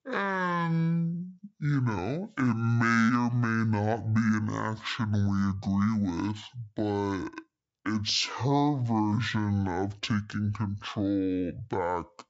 And, you know, it may or may not be an action we agree with, but it's her version of taking control back